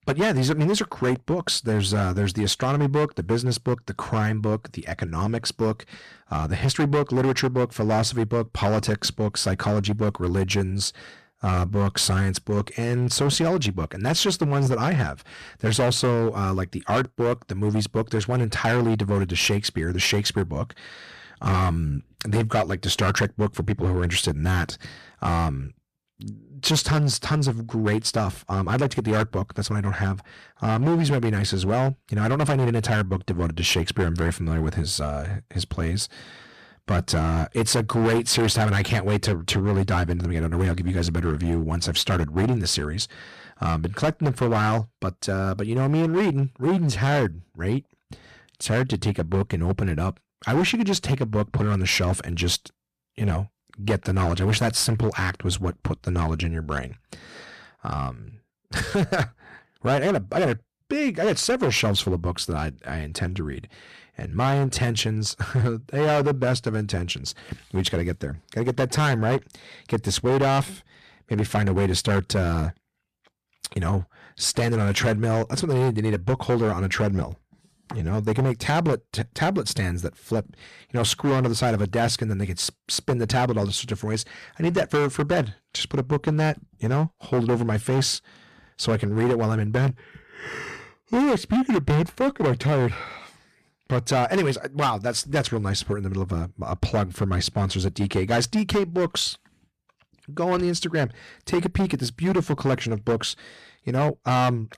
but yeah, these—I mean—these are great books. There's uh, there's the astronomy book, the business book, the crime book, the economics book, uh, the history book, literature book, philosophy book, politics book, psychology book, religions uh, book, science book, and sociology book. And that's just the ones that I have. There's also uh, like the art book, the movies book. There's one entirely devoted to Shakespeare, the Shakespeare book. Um, they've got like the Star Trek book for people who are interested in that. Um, just tons, tons of great stuff. Um, I'd like to get the art book. That's what I don't have. Uh, movies might be nice as well. You know, I don't know if I need an entire book devoted to Shakespeare. I'm very familiar with his uh, his plays. But uh, it's a great series to have, and I can't wait to, to really dive into them again underway. I'll give you guys a better review once I've started reading the series. Um been collecting them for a while, but uh, but you know me and reading, reading's hard, right? It's hard to take a book and open it up. I wish you could just take a book, put it on the shelf, and just you know get the knowledge. I wish that simple act was what put the knowledge in your brain. Um, right. I got, a, I got a big, I got several shelves full of books that I, I intend to read and my intentions, they are the best of intentions. We just got to get there. Got to get that time, right? Get this weight off, maybe find a way to start, uh, you know, standing on a treadmill. That's what they need. They need a book holder on a treadmill. You know, they can make tablet t- tablet stands that flip. You know, screw onto the side of a desk, and then they could sp- spin the tablet all the different ways. I need that for for bed. Just put a book in that. You know, hold it over my face, so I can read it while I'm in bed. Oh, speaking of bed, fuck, am I tired? But uh, anyways, I, wow, that's that's real nice. Put in the middle of a, a plug for my sponsors at DK, guys. DK books. Go on the Instagram. Take a peek at this beautiful collection of books you know um,